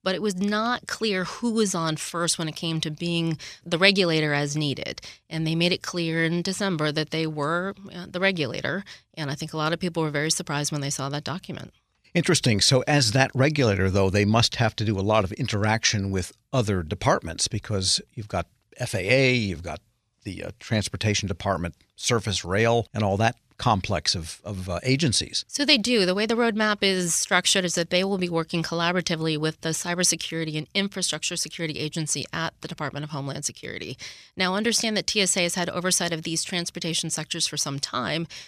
but it was not clear who was on first when it came to being the regulator as needed and they made it clear in december that they were the regulator and i think a lot of people were very surprised when they saw that document interesting so as that regulator though they must have to do a lot of interaction with other departments because you've got FAA you've got the uh, transportation department surface rail and all that Complex of, of uh, agencies. So they do. The way the roadmap is structured is that they will be working collaboratively with the Cybersecurity and Infrastructure Security Agency at the Department of Homeland Security. Now, understand that TSA has had oversight of these transportation sectors for some time,